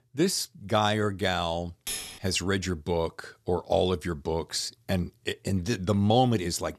this guy or gal has read your book or all of your books, and and the, the moment is